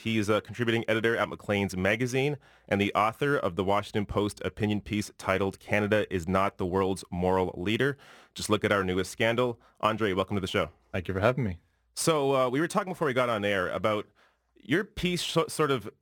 He is a contributing editor at Maclean's Magazine and the author of the Washington Post opinion piece titled Canada is not the world's moral leader. Just look at our newest scandal. Andre, welcome to the show. Thank you for having me. So uh, we were talking before we got on air about your piece so- sort of